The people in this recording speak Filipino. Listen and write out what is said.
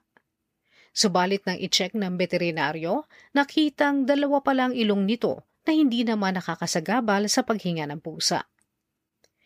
Subalit ng i-check ng veterinaryo, nakitang dalawa pa lang ilong nito na hindi naman nakakasagabal sa paghinga ng pusa.